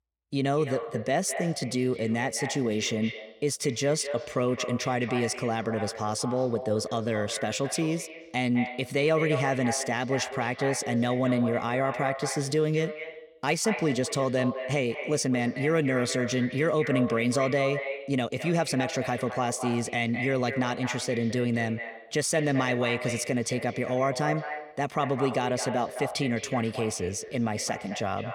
you know, the, the best thing to do in that situation is to just approach and try to be as collaborative as possible with those other specialties. And if they already have an established practice and no one in your IR practice is doing it, I simply just told them, hey, listen, man, you're a neurosurgeon, you're opening brains all day. You know, if you have some extra kyphoplasties and you're like not interested in doing them, just send them my way because it's going to take up your OR time. That probably got us about 15 or 20 cases in my second job.